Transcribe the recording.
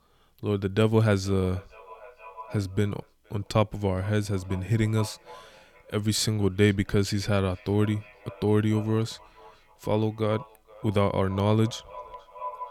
Lord, the devil has uh, has been on top of our heads, has been hitting us every single day because he's had authority authority over us follow god without our knowledge